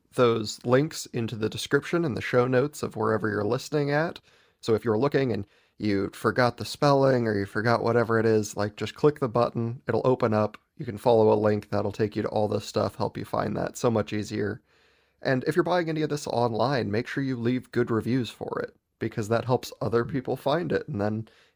those links into the description and the show notes of wherever you're listening at so if you're looking and you forgot the spelling or you forgot whatever it is like just click the button it'll open up you can follow a link that'll take you to all this stuff help you find that so much easier and if you're buying any of this online make sure you leave good reviews for it because that helps other people find it and then